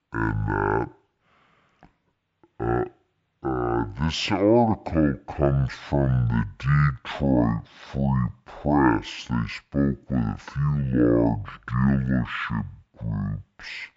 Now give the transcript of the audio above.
and that. Uh, uh, this article comes from the Detroit Free Press. They spoke with a few large dealership groups,